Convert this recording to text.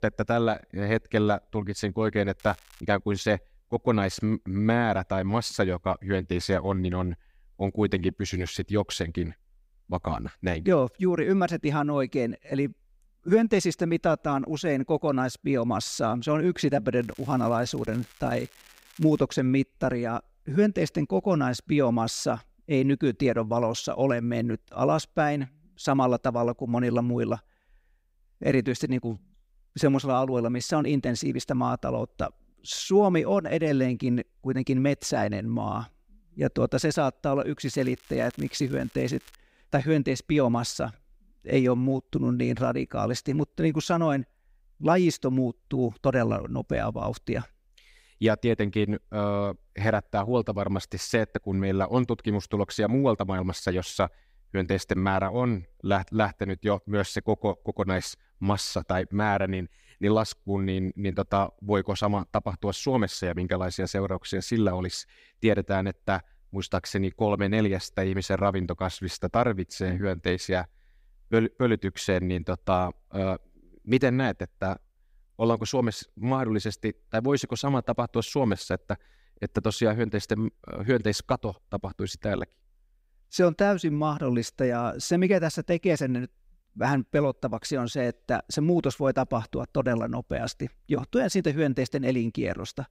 että tällä hetkellä tulkitsin oikein, että ikään kuin se. Kokonaismäärä tai massa, joka hyönteisiä on, niin on, on kuitenkin pysynyt sitten joksenkin vakaana. Näinkin. Joo, juuri ymmärsit ihan oikein. Eli hyönteisistä mitataan usein kokonaisbiomassaa. Se on yksi tämmöinen uhanalaisuuden tai muutoksen mittaria. hyönteisten kokonaisbiomassa ei nykytiedon valossa ole mennyt alaspäin samalla tavalla kuin monilla muilla. Erityisesti niin semmoisilla alueilla, missä on intensiivistä maataloutta. Suomi on edelleenkin kuitenkin metsäinen maa, ja tuota, se saattaa olla yksi selittäjä, että miksi hyönteiset, tai hyönteisbiomassa ei ole muuttunut niin radikaalisti. Mutta niin kuin sanoin, lajisto muuttuu todella nopeaa vauhtia. Ja tietenkin herättää huolta varmasti se, että kun meillä on tutkimustuloksia muualta maailmassa, jossa hyönteisten määrä on lähtenyt jo myös se koko, kokonaismassa tai määrä, niin laskuun, niin, niin tota, voiko sama tapahtua Suomessa ja minkälaisia seurauksia sillä olisi? Tiedetään, että muistaakseni kolme neljästä ihmisen ravintokasvista tarvitsee hyönteisiä pölytykseen, niin tota, ö, miten näet, että ollaanko Suomessa mahdollisesti tai voisiko sama tapahtua Suomessa, että, että tosiaan hyönteisten, hyönteiskato tapahtuisi täälläkin? Se on täysin mahdollista ja se mikä tässä tekee sen nyt niin... Vähän pelottavaksi on se, että se muutos voi tapahtua todella nopeasti, johtuen siitä hyönteisten elinkierrosta.